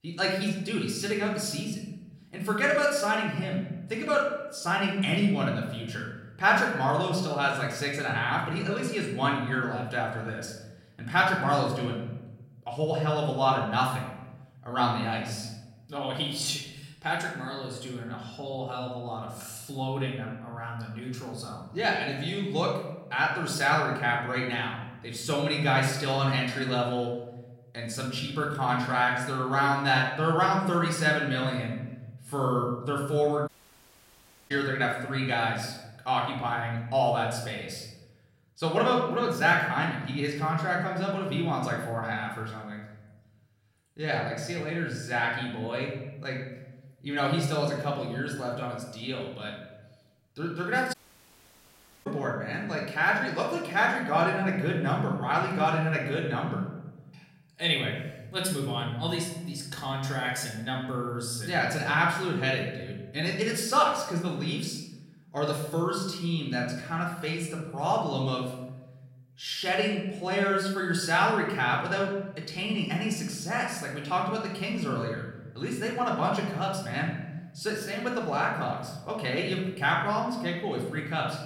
like he's dude, he's sitting out the season. And forget about signing him. Think about signing anyone in the future. Patrick Marlowe still has like six and a half, but he at least he has one year left after this. And Patrick Marlowe's doing a whole hell of a lot of nothing around the ice. Mm. Oh, he Patrick Marlowe's doing a whole hell of a lot of floating around the neutral zone. Yeah, and if you look at their salary cap right now, they've so many guys still on entry level and some cheaper contracts. They're around that they're around 37 million for their forward group year they're going to have three guys occupying all that space. So what about what about Zach Hyman? He his contract comes up. What if he wants like four and a half or something? Yeah, like see you later, Zacky boy. Like even though he still has a couple years left on his deal, but they're they're gonna have to overboard, man. Like Kadri. like Kadri got in on a good number. Riley got in on a good number. Anyway, let's move on. All these these contracts and numbers. And- yeah, it's an absolute headache, dude. And it and it sucks because the Leafs are the first team that's kind of faced the problem of shedding players for your salary cap without attaining any success. Like we talked about the Kings earlier. At least they want a bunch of cups, man. So same with the Blackhawks. Okay, you have cap problems? Okay, cool. We have 3 cups.